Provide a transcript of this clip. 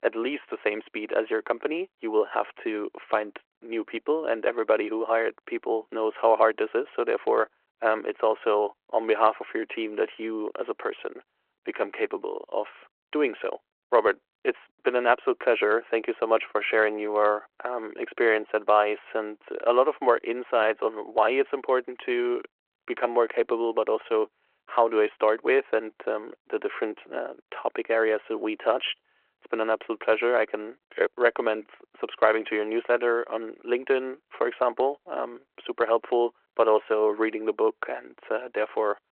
at least the same speed as your company you will have to find new people and everybody who hired people knows how hard this is so therefore um, it's also on behalf of your team that you as a person become capable of doing so. Robert, it's been an absolute pleasure. Thank you so much for sharing your um, experience, advice, and a lot of more insights on why it's important to become more capable, but also how do I start with and um, the different uh, topic areas that we touched it's been an absolute pleasure i can yep. recommend subscribing to your newsletter on linkedin for example um, super helpful but also reading the book and uh, therefore